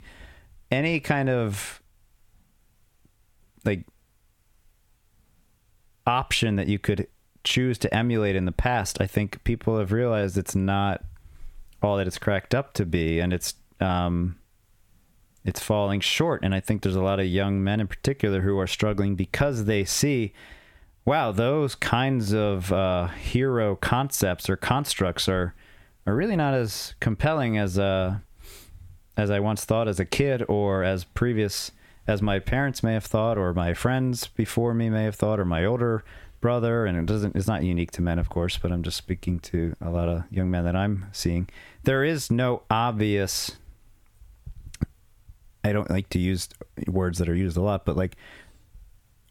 any kind of like option that you could choose to emulate in the past. I think people have realized it's not all that it's cracked up to be, and it's. Um, it's falling short and i think there's a lot of young men in particular who are struggling because they see wow those kinds of uh, hero concepts or constructs are are really not as compelling as a uh, as i once thought as a kid or as previous as my parents may have thought or my friends before me may have thought or my older brother and it doesn't it's not unique to men of course but i'm just speaking to a lot of young men that i'm seeing there is no obvious I don't like to use words that are used a lot but like